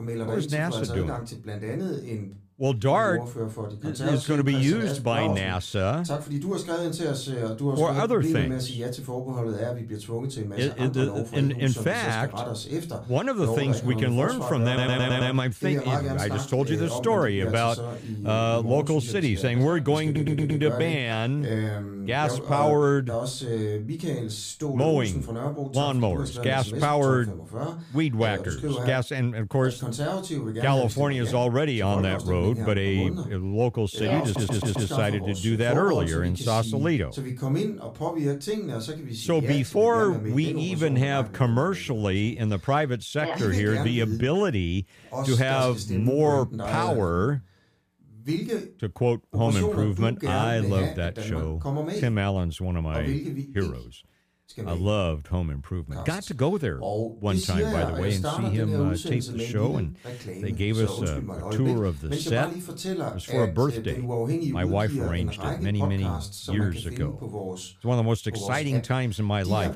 What was NASA doing? Well, DART is going to be used by NASA for other things. In fact, one of the things we can learn from them, I, think, I just told you this story about uh, local cities saying, we're going to ban gas-powered mowing, lawnmowers, gas-powered weed whackers gas and of course california is already on that road but a, a local city decided to do that earlier in sausalito so before we even have commercially in the private sector here the ability to have more power to quote home improvement i loved that show tim allen's one of my heroes i loved home improvement got to go there one time, by the way, and see him uh, tape the show, and they gave us a, a tour of the set. It was for a birthday. And my wife arranged it many, many years ago. It's one of the most exciting times in my